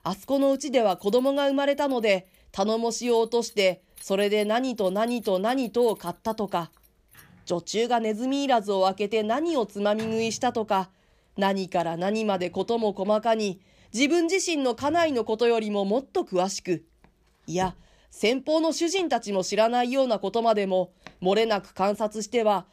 あそこのうちでは子供が生まれたので、頼もしを落として、それで何と何と何とを買ったとか、女中がネズミいらずを開けて何をつまみ食いしたとか、何から何までことも細かに、自分自身の家内のことよりももっと詳しく、いや、先方の主人たちも知らないようなことまでも、漏れなく観察して